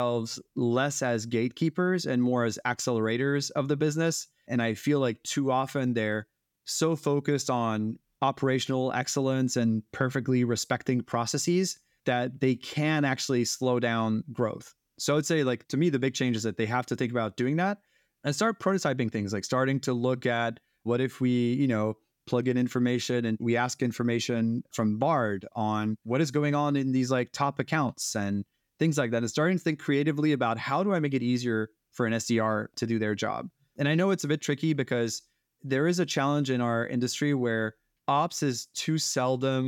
less as gatekeepers and more as accelerators of the business and i feel like too often they're so focused on Operational excellence and perfectly respecting processes that they can actually slow down growth. So, I'd say, like, to me, the big change is that they have to think about doing that and start prototyping things, like starting to look at what if we, you know, plug in information and we ask information from Bard on what is going on in these like top accounts and things like that. And starting to think creatively about how do I make it easier for an SDR to do their job. And I know it's a bit tricky because there is a challenge in our industry where. Ops is too seldom